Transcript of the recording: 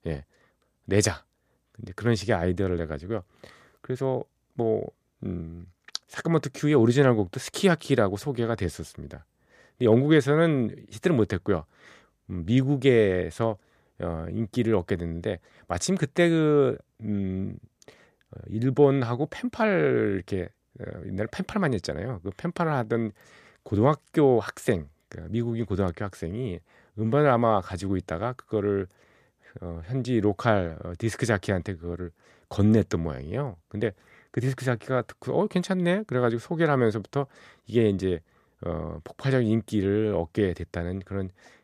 예. 내자. 근데 그런 식의 아이디어를 해가지고요. 그래서 뭐 음. 사크모트 큐의 오리지널 곡도 스키야키라고 소개가 됐었습니다. 근데 영국에서는 히트를 못했고요. 음, 미국에서 어, 인기를 얻게 됐는데 마침 그때 그 음, 일본하고 팬팔 이렇게 옛날 팬팔만 했잖아요. 그 팬팔을 하던 고등학교 학생. 미국인 고등학교 학생이 음반을 아마 가지고 있다가 그거를 어, 현지 로컬 디스크 자키한테 그거를 건넸던 모양이에요 근데 그 디스크 자키가 듣고, 어 괜찮네 그래 가지고 소개를 하면서부터 이게 이제 어, 폭발적인 인기를 얻게 됐다는 그런